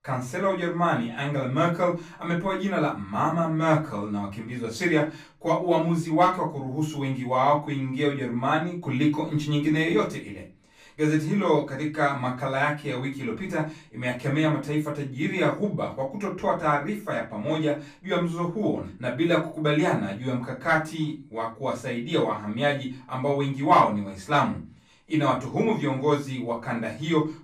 kansela wa ujerumani angela merkel amepewa jina la mama merkel na wakimbizi wa syria kwa uamuzi wake wa kuruhusu wengi wao kuingia ujerumani kuliko nchi nyingine yoyote ile gazeti hilo katika makala yake ya wiki iliyopita imeyakemea mataifa tajiri ya ghuba kwa kutotoa taarifa ya pamoja juu ya mzozo huo na bila ya kukubaliana juu ya mkakati wa kuwasaidia wahamiaji ambao wengi wao ni waislamu inawatuhumu viongozi wa kanda hiyo